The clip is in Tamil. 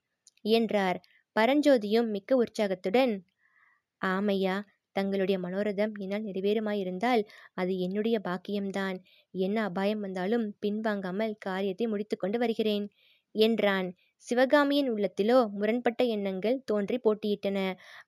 என்றார் பரஞ்சோதியும் மிக்க உற்சாகத்துடன் ஆமையா தங்களுடைய மனோரதம் என்னால் நிறைவேறுமாயிருந்தால் அது என்னுடைய பாக்கியம்தான் என்ன அபாயம் வந்தாலும் பின்வாங்காமல் காரியத்தை முடித்து கொண்டு வருகிறேன் என்றான் சிவகாமியின் உள்ளத்திலோ முரண்பட்ட எண்ணங்கள் தோன்றி போட்டியிட்டன